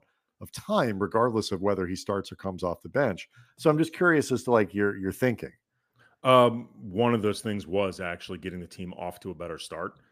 of time regardless of whether he starts or comes off the bench so i'm just curious as to like your your thinking um one of those things was actually getting the team off to a better start